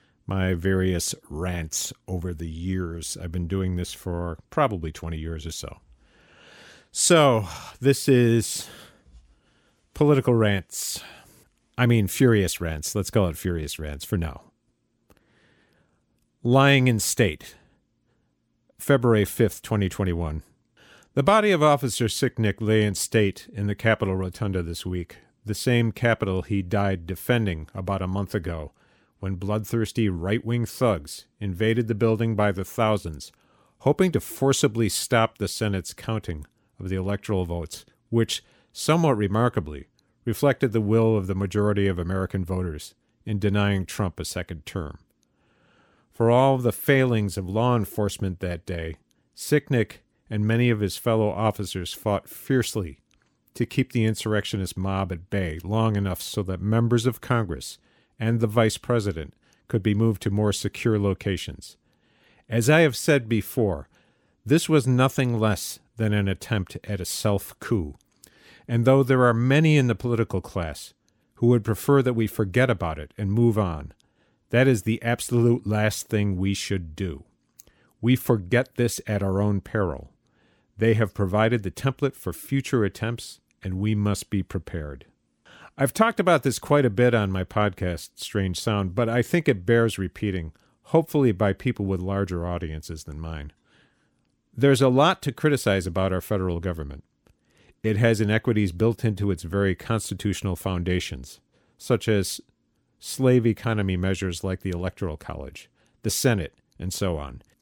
my various rants over the years. I've been doing this for probably 20 years or so. So, this is political rants. I mean, furious rants. Let's call it furious rants for now. Lying in State, February 5th, 2021. The body of Officer Sicknick lay in state in the Capitol Rotunda this week. The same Capitol he died defending about a month ago, when bloodthirsty right wing thugs invaded the building by the thousands, hoping to forcibly stop the Senate's counting of the electoral votes, which, somewhat remarkably, reflected the will of the majority of American voters in denying Trump a second term. For all of the failings of law enforcement that day, Sicknick and many of his fellow officers fought fiercely. To keep the insurrectionist mob at bay long enough so that members of Congress and the Vice President could be moved to more secure locations. As I have said before, this was nothing less than an attempt at a self coup. And though there are many in the political class who would prefer that we forget about it and move on, that is the absolute last thing we should do. We forget this at our own peril. They have provided the template for future attempts. And we must be prepared. I've talked about this quite a bit on my podcast, Strange Sound, but I think it bears repeating, hopefully by people with larger audiences than mine. There's a lot to criticize about our federal government. It has inequities built into its very constitutional foundations, such as slave economy measures like the Electoral College, the Senate, and so on,